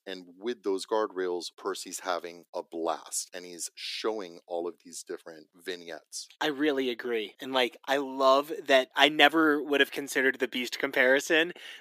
and with those guardrails, Percy's having a blast, and he's showing all of these different vignettes. I really agree, and like I love that I never would have considered. The Beast comparison,